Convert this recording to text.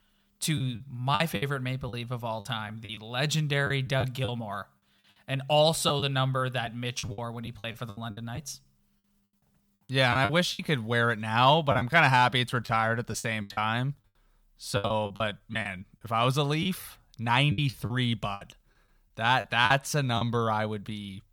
to my favorite Maple Leaf of all time, the legendary Doug Gilmore. And also the number that Mitch wore when he played for the London Knights. Yeah, and I wish he could wear it now, but I'm kind of happy it's retired at the same time. So, but man, if I was a Leaf, 93, bud, that that's a number I would be